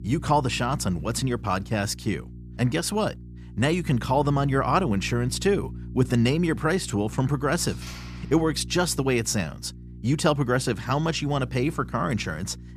you call the shots on What's in Your Podcast queue. And guess what? Now you can call them on your auto insurance too with the Name Your Price tool from Progressive. It works just the way it sounds. You tell Progressive how much you want to pay for car insurance,